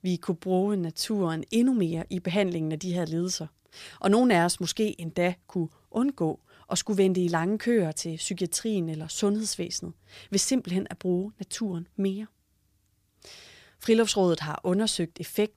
vi kunne bruge naturen endnu mere i behandlingen af de her lidelser. Og nogle af os måske endda kunne undgå at skulle vente i lange køer til psykiatrien eller sundhedsvæsenet, ved simpelthen at bruge naturen mere. Friluftsrådet har undersøgt